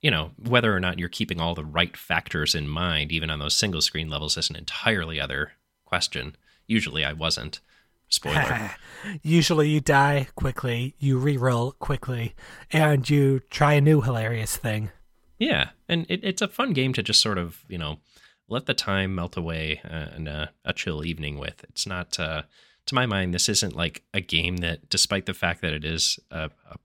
you know whether or not you're keeping all the right factors in mind, even on those single screen levels, is an entirely other question. Usually, I wasn't. Spoiler. Usually, you die quickly, you reroll quickly, and you try a new hilarious thing. Yeah, and it, it's a fun game to just sort of you know. Let the time melt away and uh, a chill evening with. It's not, uh, to my mind, this isn't like a game that, despite the fact that it is a a